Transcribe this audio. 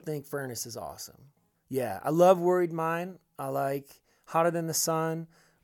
think Furnace is awesome. Yeah, I love Worried Mind, I like Hotter Than the Sun.